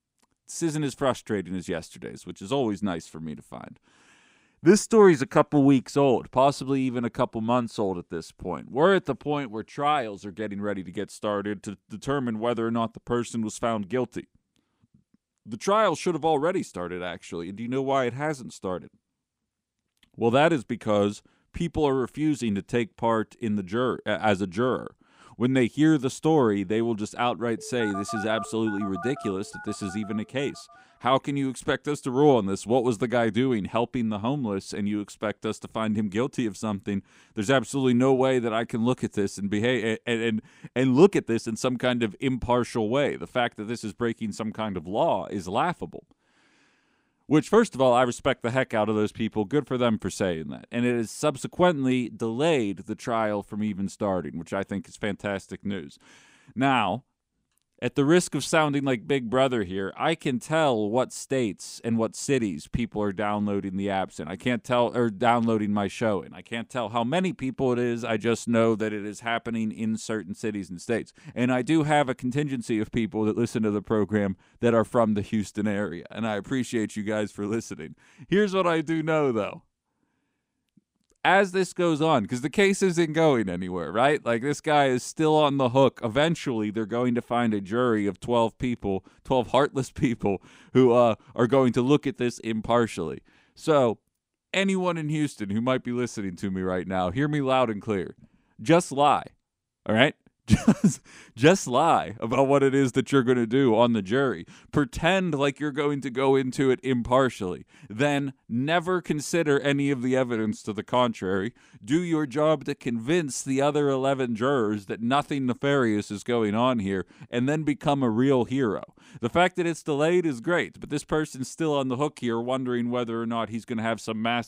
This isn't as frustrating as yesterday's, which is always nice for me to find. This story is a couple weeks old, possibly even a couple months old at this point. We're at the point where trials are getting ready to get started to determine whether or not the person was found guilty. The trial should have already started actually. do you know why it hasn't started? Well, that is because people are refusing to take part in the juror, as a juror. When they hear the story, they will just outright say, This is absolutely ridiculous that this is even a case. How can you expect us to rule on this? What was the guy doing helping the homeless? And you expect us to find him guilty of something? There's absolutely no way that I can look at this and behave and, and, and look at this in some kind of impartial way. The fact that this is breaking some kind of law is laughable. Which, first of all, I respect the heck out of those people. Good for them for saying that. And it has subsequently delayed the trial from even starting, which I think is fantastic news. Now, at the risk of sounding like Big Brother here, I can tell what states and what cities people are downloading the apps in. I can't tell or downloading my show and I can't tell how many people it is. I just know that it is happening in certain cities and states. And I do have a contingency of people that listen to the program that are from the Houston area and I appreciate you guys for listening. Here's what I do know though. As this goes on, because the case isn't going anywhere, right? Like this guy is still on the hook. Eventually, they're going to find a jury of 12 people, 12 heartless people who uh, are going to look at this impartially. So, anyone in Houston who might be listening to me right now, hear me loud and clear. Just lie. All right? Just, just lie about what it is that you're going to do on the jury. Pretend like you're going to go into it impartially. Then never consider any of the evidence to the contrary. Do your job to convince the other 11 jurors that nothing nefarious is going on here and then become a real hero. The fact that it's delayed is great, but this person's still on the hook here, wondering whether or not he's going to have some